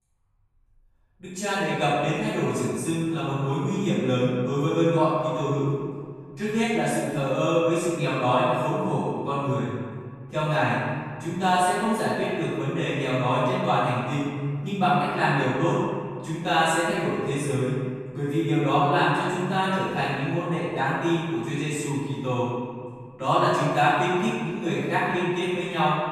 Đức Cha đề cập đến thái độ dựng dưng là một mối nguy hiểm lớn đối với ơn gọi Kitô hữu. Trước hết là sự thờ ơ với sự nghèo đói và khốn khổ của con người. Theo ngài, chúng ta sẽ không giải quyết được vấn đề nghèo đói trên toàn hành tinh nhưng bằng cách làm điều tốt chúng ta sẽ thay đổi thế giới, bởi vì điều đó làm cho chúng ta trở thành những môn đệ đáng tin của Chúa Giêsu Kitô. Đó là chứng tá khuyến khích những người khác liên kết với nhau